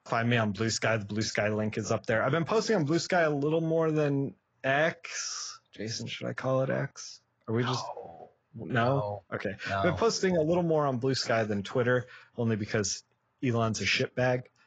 find me on blue sky the blue sky link is up there i've been posting on blue sky a little more than x jason should i call it x are we just no? no? no. Okay. No. I've been posting a little more on Blue Sky than Twitter, only because Elon's a shit bag.